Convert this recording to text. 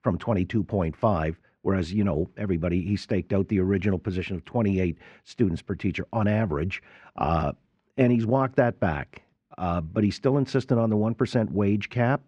from 22.5, whereas, you know, everybody, he staked out the original position of 28 students per teacher on average. Uh, and he's walked that back. Uh, but he's still insistent on the 1% wage cap